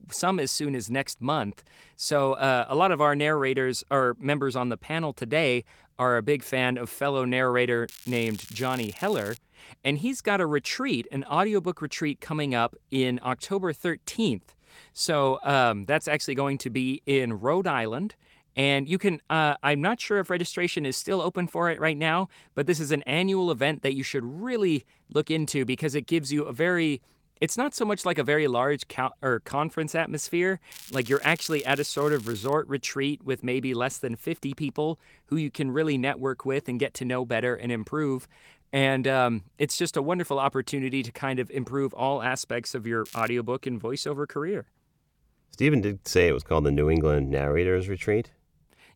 some as soon as next month. So uh, a lot of our narrators, our members on the panel today, are a big fan of fellow narrator named Johnny Heller, and he's got a retreat, an audiobook retreat coming up in October thirteenth. So um, that's actually going to be in Rhode Island. And you can, uh, I'm not sure if registration is still open for it right now, but this is an annual event that you should really look into because it gives you a very, it's not so much like a very large co- or conference atmosphere. Like you're actually at a sort of resort retreat with maybe less than 50 people who you can really network with and get to know better and improve. And um, it's just a wonderful opportunity to kind of improve all aspects of your audiobook and voiceover career. Stephen did say it was called the New England Narrator's Retreat.